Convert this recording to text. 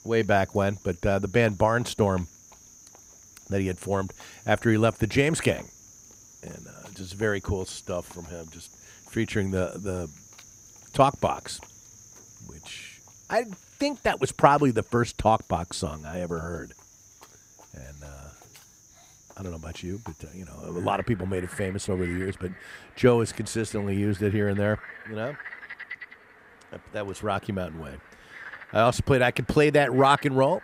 way back when but uh, the band Barnstorm that he had formed after he left the James Gang and uh, just very cool stuff from him just featuring the the talk box which i think that was probably the first talk box song i ever heard and uh I don't know about you but uh, you know a lot of people made it famous over the years but Joe has consistently used it here and there you know that was Rocky Mountain Way I also played I could play that rock and roll